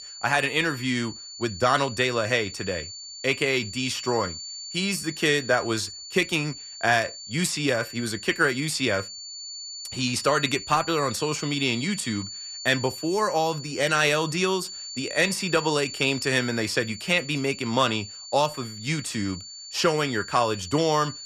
I had an interview with Donald De La Hay today, AKA Destroying. He's the kid that was kicking at UCF. He was a kicker at UCF. He started to get popular on social media and YouTube. And before all of the NIL deals, the NCAA came to him and they said, You can't be making money off of YouTube showing your college dorm,